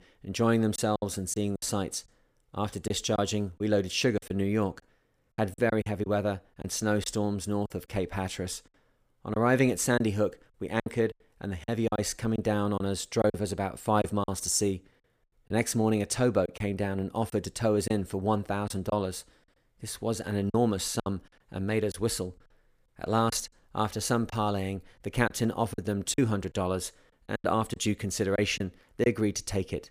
enjoying themselves and seeing the sights. After discharging, we loaded sugar for New York. Had very heavy weather and snowstorms north of Cape Hatteras. On arriving at Sandy Hook, we anchored and the heavy ice coming down on us drove us about five miles to sea. The next morning, a towboat came down and offered to tow us in for $1,000. This was an enormous sum and made us whistle. At last, after some parleying, the captain offered them two hundred dollars, and after due consideration, they agreed to take it.